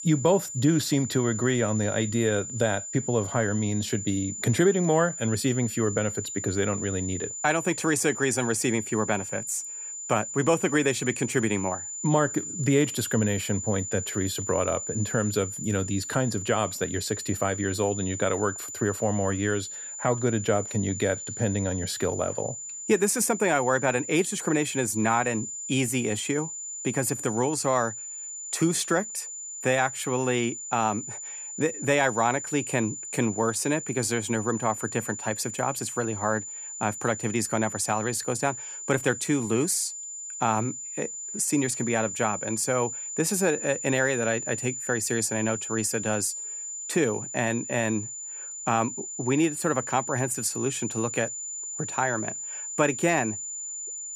you both do seem to agree on the idea that people of higher means should be contributing more and receiving fewer benefits because they don't really need it i don't think teresa agrees on receiving fewer benefits but we both agree they should be contributing more mark the age discrimination point that teresa brought up in terms of you know these kinds of jobs that you're 65 years old and you've got to work for three or four more years how good a job can you get depending on your skill level yeah, this is something I worry about. And age discrimination is not an easy issue because if the rules are too strict, they actually um, they, they ironically can can worsen it because there's no room to offer different types of jobs. It's really hard uh, if productivity is going down, or salaries goes down. But if they're too loose, um, it, seniors can be out of job. And so this is a, a, an area that I, I take very seriously. and I know Teresa does too. And and um, we need sort of a comprehensive solution to look at. Retirement. But again,